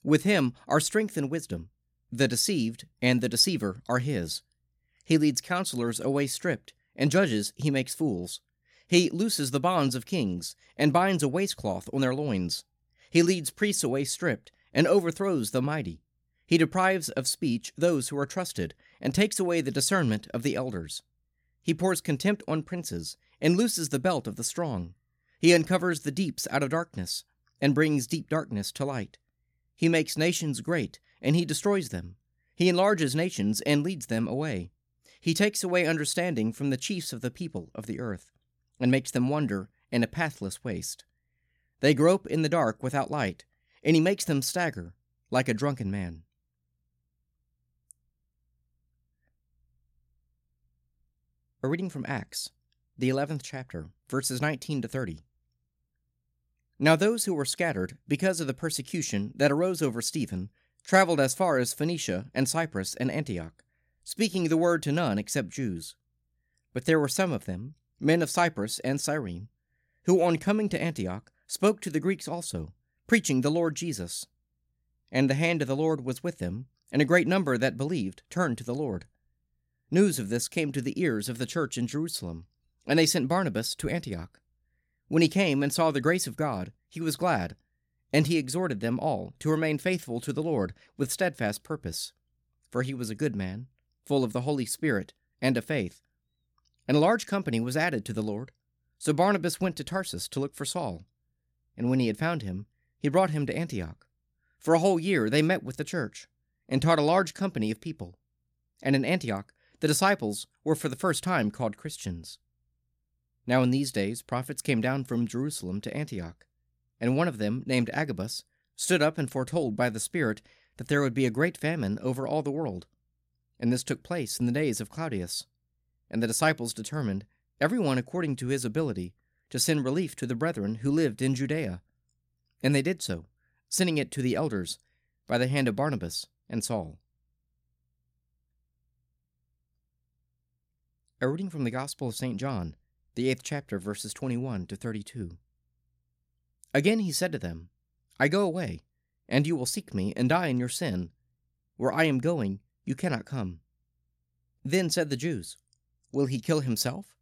With him are strength and wisdom. The deceived and the deceiver are his. He leads counselors away stripped, and judges he makes fools. He looses the bonds of kings, and binds a waistcloth on their loins. He leads priests away stripped, and overthrows the mighty. He deprives of speech those who are trusted, and takes away the discernment of the elders. He pours contempt on princes, and looses the belt of the strong. He uncovers the deeps out of darkness, and brings deep darkness to light. He makes nations great. And he destroys them. He enlarges nations and leads them away. He takes away understanding from the chiefs of the people of the earth and makes them wander in a pathless waste. They grope in the dark without light, and he makes them stagger like a drunken man. A reading from Acts, the eleventh chapter, verses nineteen to thirty. Now those who were scattered because of the persecution that arose over Stephen. Traveled as far as Phoenicia and Cyprus and Antioch, speaking the word to none except Jews. But there were some of them, men of Cyprus and Cyrene, who on coming to Antioch spoke to the Greeks also, preaching the Lord Jesus. And the hand of the Lord was with them, and a great number that believed turned to the Lord. News of this came to the ears of the church in Jerusalem, and they sent Barnabas to Antioch. When he came and saw the grace of God, he was glad. And he exhorted them all to remain faithful to the Lord with steadfast purpose. For he was a good man, full of the Holy Spirit, and of faith. And a large company was added to the Lord. So Barnabas went to Tarsus to look for Saul. And when he had found him, he brought him to Antioch. For a whole year they met with the church, and taught a large company of people. And in Antioch the disciples were for the first time called Christians. Now in these days prophets came down from Jerusalem to Antioch. And one of them, named Agabus, stood up and foretold by the Spirit that there would be a great famine over all the world. And this took place in the days of Claudius. And the disciples determined, every one according to his ability, to send relief to the brethren who lived in Judea. And they did so, sending it to the elders by the hand of Barnabas and Saul. A reading from the Gospel of St. John, the eighth chapter, verses twenty one to thirty two. Again he said to them, I go away, and you will seek me and die in your sin. Where I am going you cannot come. Then said the Jews, Will he kill himself,